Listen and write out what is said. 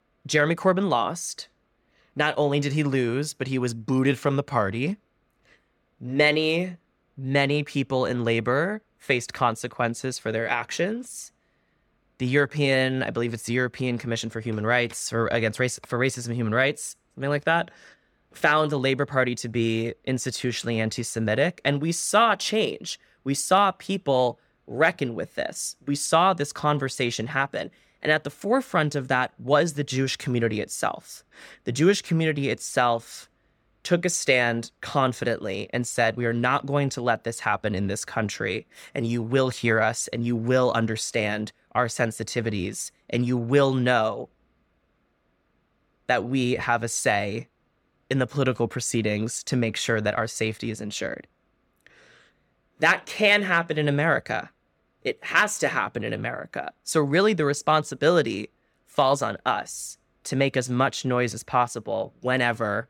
jeremy corbyn lost not only did he lose but he was booted from the party many many people in labor faced consequences for their actions the european i believe it's the european commission for human rights for against race for racism and human rights something like that Found the Labor Party to be institutionally anti Semitic. And we saw change. We saw people reckon with this. We saw this conversation happen. And at the forefront of that was the Jewish community itself. The Jewish community itself took a stand confidently and said, We are not going to let this happen in this country. And you will hear us and you will understand our sensitivities and you will know that we have a say. In the political proceedings to make sure that our safety is ensured That can happen in America. It has to happen in America. So really the responsibility falls on us to make as much noise as possible whenever